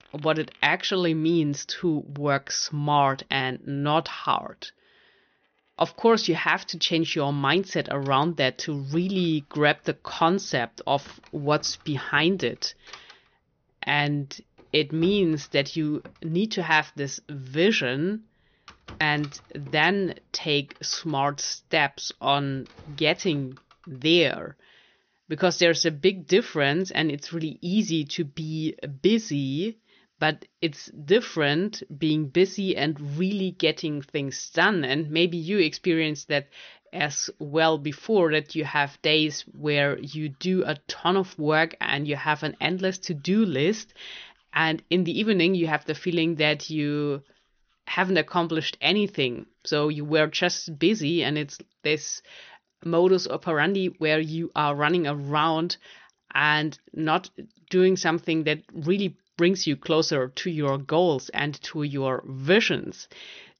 what it actually means to work smart and not hard of course, you have to change your mindset around that to really grab the concept of what's behind it. And it means that you need to have this vision and then take smart steps on getting there because there's a big difference and it's really easy to be busy. But it's different being busy and really getting things done. And maybe you experienced that as well before that you have days where you do a ton of work and you have an endless to do list. And in the evening, you have the feeling that you haven't accomplished anything. So you were just busy. And it's this modus operandi where you are running around and not doing something that really. Brings you closer to your goals and to your visions.